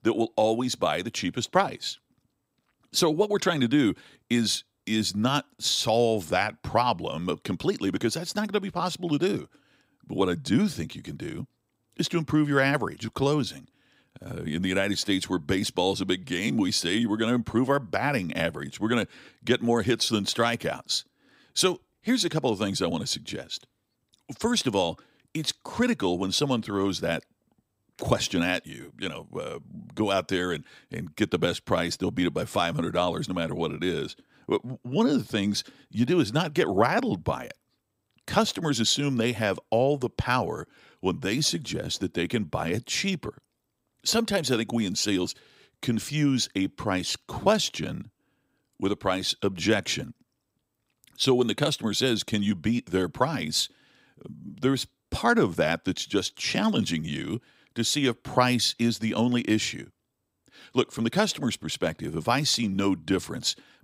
that will always buy the cheapest price so what we're trying to do is is not solve that problem completely because that's not going to be possible to do but what i do think you can do is to improve your average of closing uh, in the united states where baseball is a big game we say we're going to improve our batting average we're going to get more hits than strikeouts so here's a couple of things i want to suggest first of all it's critical when someone throws that question at you. You know, uh, go out there and, and get the best price. They'll beat it by five hundred dollars, no matter what it is. But one of the things you do is not get rattled by it. Customers assume they have all the power when they suggest that they can buy it cheaper. Sometimes I think we in sales confuse a price question with a price objection. So when the customer says, "Can you beat their price?" There's Part of that that's just challenging you to see if price is the only issue. Look, from the customer's perspective, if I see no difference